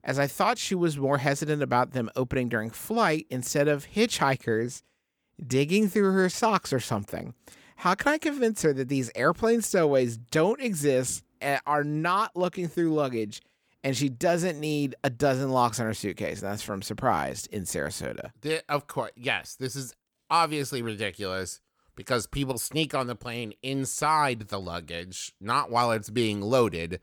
as i thought she was more hesitant about them opening during flight instead of hitchhikers digging through her socks or something how can i convince her that these airplane stowaways don't exist and are not looking through luggage and she doesn't need a dozen locks on her suitcase and that's from surprised in sarasota the, of course yes this is obviously ridiculous because people sneak on the plane inside the luggage not while it's being loaded